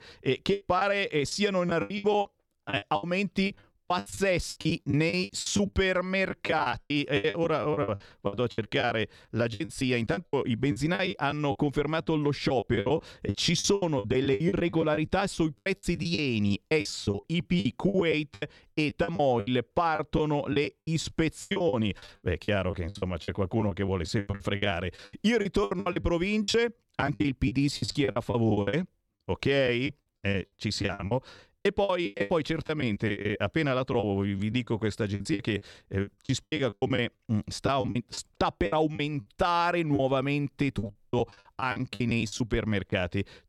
eh, che pare eh, siano in arrivo eh, aumenti pazzeschi nei supermercati e eh, ora, ora vado a cercare l'agenzia intanto i benzinai hanno confermato lo sciopero eh, ci sono delle irregolarità sui prezzi di Eni, ESO, IP, Kuwait e Tamoil partono le ispezioni Beh, è chiaro che insomma c'è qualcuno che vuole sempre fregare il ritorno alle province anche il PD si schiera a favore ok eh, ci siamo e poi, e poi certamente, eh, appena la trovo, vi, vi dico questa agenzia che eh, ci spiega come sta, aum- sta per aumentare nuovamente tutto anche nei supermercati.